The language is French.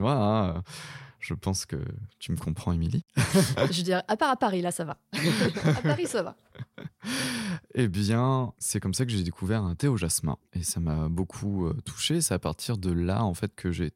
Hein je pense que tu me comprends, Émilie. Je dirais, à part à Paris, là, ça va. À Paris, ça va. Eh bien, c'est comme ça que j'ai découvert un thé au jasmin. Et ça m'a beaucoup touché. C'est à partir de là, en fait, que j'ai